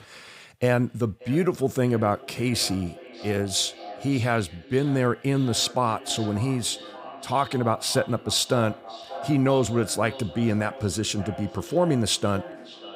and the beautiful thing about Casey is he has been there in the spot. So when he's talking about setting up a stunt, he knows what it's like to be in that position to be performing the stunt.